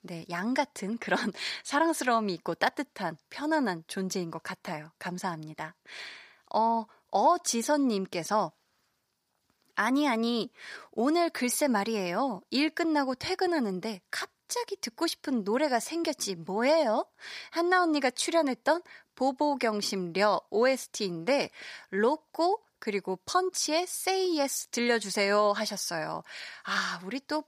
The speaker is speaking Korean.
네, 양 같은 그런 사랑스러움이 있고 따뜻한, 편안한 존재인 것 같아요. 감사합니다. 어, 어지선님께서, 아니, 아니, 오늘 글쎄 말이에요. 일 끝나고 퇴근하는데, 갑자기 듣고 싶은 노래가 생겼지, 뭐예요? 한나 언니가 출연했던 보보경심려 OST인데 로꼬 그리고 펀치의 Say Yes 들려주세요 하셨어요. 아, 우리 또